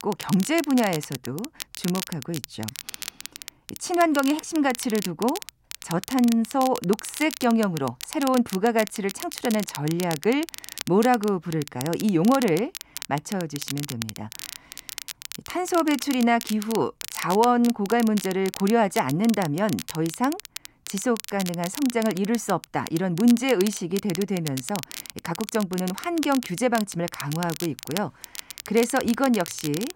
경제 분야에서도 주목하고 있죠. 친환경의 핵심 가치를 두고 저탄소 녹색 경영으로 새로운 부가가치를 창출하는 전략을 뭐라고 부를까요? 이 용어를 맞춰주시면 됩니다. 탄소 배출이나 기후, 자원 고갈 문제를 고려하지 않는다면 더 이상 지속가능한 성장을 이룰 수 없다. 이런 문제의식이 대두되면서 각국 정부는 환경 규제 방침을 강화하고 있고요. 그래서 이건 역시